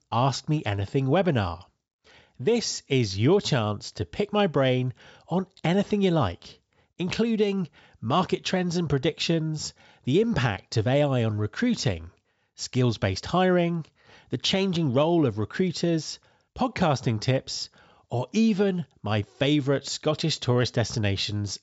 Ask Me Anything webinar. This is your chance to pick my brain on anything you like, including market trends and predictions, the impact of AI on recruiting, skills based hiring, the changing role of recruiters, podcasting tips, or even my favorite scottish tourist destinations